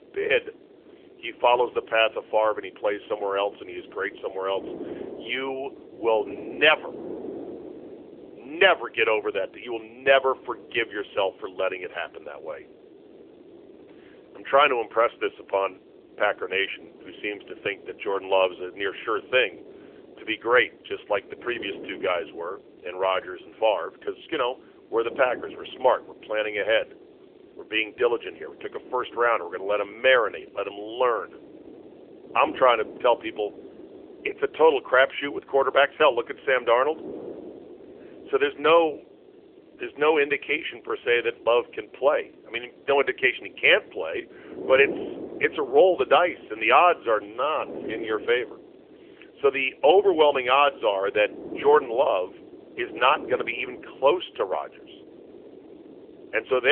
he follows the path of Favre and he plays somewhere else and he is great somewhere else, you will never, never get over that. You will never forgive yourself for letting it happen that way. I'm trying to impress this upon Packer Nation, who seems to think that Jordan Love is a near sure thing to be great, just like the previous two guys were in Rodgers and Favre. Because you know, we're the Packers. We're smart. We're planning ahead. We're being diligent here. We took a first round. We're going to let him marinate. Let him learn. I'm trying to tell people it's a total crapshoot with quarterbacks. Hell, look at Sam Darnold. So there's no there's no indication per se that love can play i mean no indication he can't play but it's it's a roll the dice and the odds are not in your favor so the overwhelming odds are that jordan love is not going to be even close to rogers and so